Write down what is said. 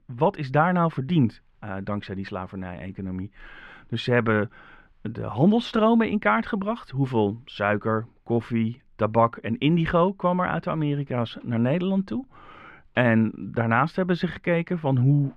...wat is daar nou verdiend? Uh, dankzij die slavernij economie. Dus ze hebben de handelstromen in kaart gebracht. Hoeveel suiker, koffie, tabak en indigo kwam er uit de Amerika's naar Nederland toe. En daarnaast hebben ze gekeken van